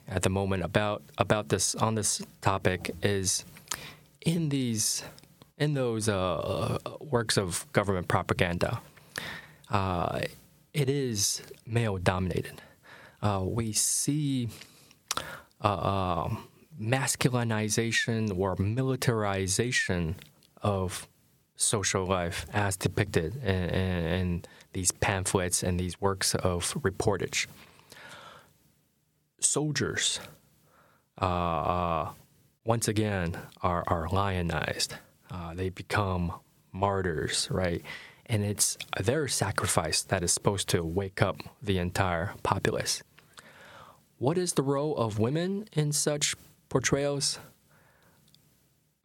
at the moment about about this on this topic is in these in those uh, works of government propaganda, uh, it is male dominated. Uh, we see uh, uh, masculinization or militarization of social life as depicted in, in, in these pamphlets and these works of reportage. Soldiers, uh, uh, once again, are, are lionized. They become martyrs, right? And it's their sacrifice that is supposed to wake up the entire populace. What is the role of women in such portrayals?